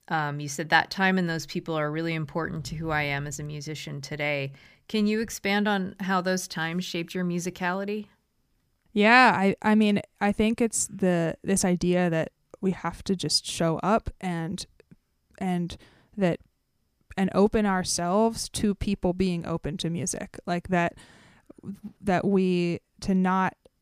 um, you said that time and those people are really important to who i am as a musician today can you expand on how those times shaped your musicality yeah i i mean i think it's the this idea that we have to just show up and and that and open ourselves to people being open to music like that that we to not